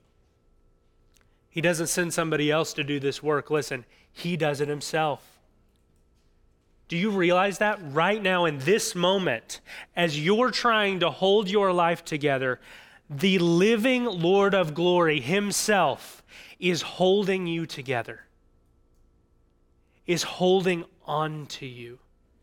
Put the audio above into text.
He doesn't send somebody else to do this work. Listen, He does it Himself. Do you realize that right now, in this moment, as you're trying to hold your life together, the living Lord of glory Himself, is holding you together, is holding on to you,